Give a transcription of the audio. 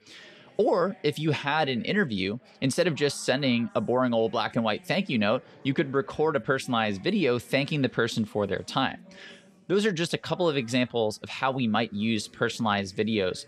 Or if you had an interview, instead of just sending a boring old black and white thank you note, you could record a personalized video thanking the person for their time. Those are just a couple of examples of how we might use personalized videos